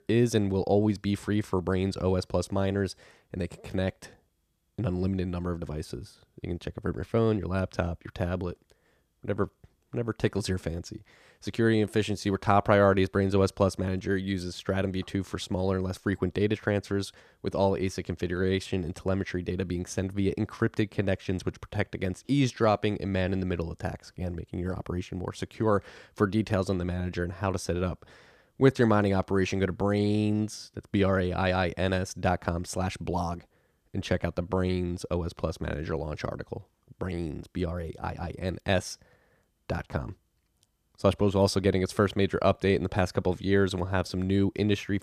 is and will always be free for Brain's OS Plus miners, and they can connect an unlimited number of devices. You can check it from your phone, your laptop, your tablet, whatever. Never tickles your fancy. Security and efficiency were top priorities. Brains OS Plus Manager uses Stratum V2 for smaller and less frequent data transfers with all ASIC configuration and telemetry data being sent via encrypted connections, which protect against eavesdropping and man-in-the-middle attacks. Again, making your operation more secure for details on the manager and how to set it up. With your mining operation, go to Brains. That's B R A I-I-N-S dot com slash blog and check out the Brains OS Plus Manager launch article. Brains B-R-A-I-I-N-S so pool is also getting its first major update in the past couple of years and we'll have some new industry